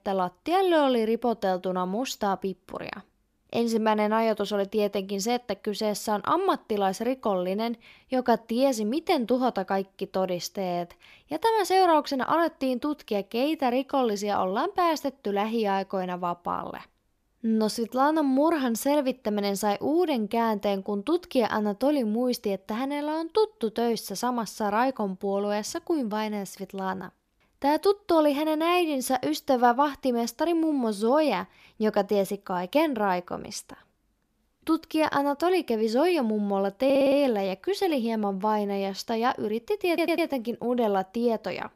lattialle oli ripoteltuna mustaa pippuria. Ensimmäinen ajatus oli tietenkin se, että kyseessä on ammattilaisrikollinen, joka tiesi, miten tuhota kaikki todisteet. Ja tämän seurauksena alettiin tutkia, keitä rikollisia ollaan päästetty lähiaikoina vapaalle. No Svitlana Murhan selvittäminen sai uuden käänteen, kun tutkija Anatoli muisti, että hänellä on tuttu töissä samassa Raikon puolueessa kuin Vainen Svitlana. Tämä tuttu oli hänen äidinsä ystävä vahtimestari mummo Zoja, joka tiesi kaiken Raikomista. Tutkija Anatoli kävi Zoja mummolla teillä ja kyseli hieman Vainajasta ja yritti tietenkin uudella tietoja.